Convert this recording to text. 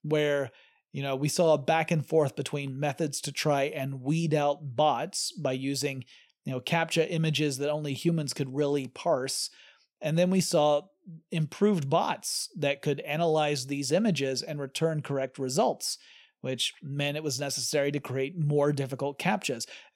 where, you know, we saw a back and forth between methods to try and weed out bots by using, you know, captcha images that only humans could really parse and then we saw improved bots that could analyze these images and return correct results which meant it was necessary to create more difficult captchas